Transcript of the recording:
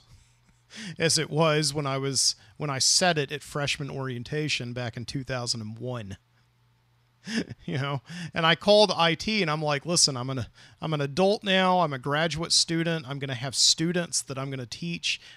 as it was when I was when I said it at freshman orientation back in 2001. you know, and I called IT and I'm like, listen, I'm gonna I'm an adult now. I'm a graduate student. I'm gonna have students that I'm gonna teach.